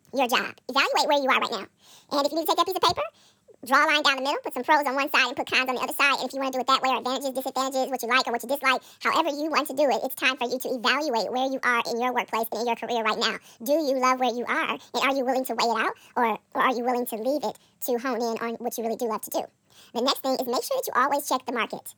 your job, evaluate where you are right now. And if you need to take that piece of paper, Draw a line down the middle, put some pros on one side and put cons on the other side. And if you want to do it that way, or advantages, disadvantages, what you like or what you dislike, however you want to do it, it's time for you to evaluate where you are in your workplace and in your career right now. Do you love where you are? And are you willing to weigh it out? Or, or are you willing to leave it to hone in on what you really do love to do? The next thing is make sure that you always check the market.